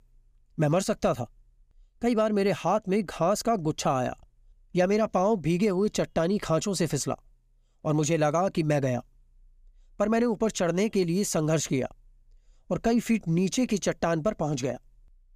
मैं मर सकता था कई बार मेरे हाथ में घास का गुच्छा आया या मेरा पांव भीगे हुए चट्टानी खांचों से फिसला और मुझे लगा कि मैं गया पर मैंने ऊपर चढ़ने के लिए संघर्ष किया और कई फीट नीचे की चट्टान पर पहुंच गया